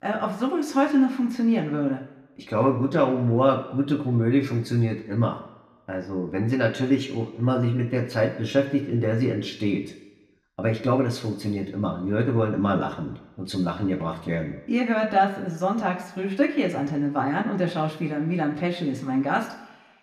äh, ob sowas heute noch funktionieren würde. Ich glaube, guter Humor, gute Komödie funktioniert immer. Also wenn sie natürlich auch immer sich mit der Zeit beschäftigt in der sie entsteht. Aber ich glaube das funktioniert immer. Die Leute wollen immer lachen und zum lachen gebracht werden. Ihr hört das Sonntagsfrühstück hier ist Antenne Bayern und der Schauspieler Milan Peschel ist mein Gast.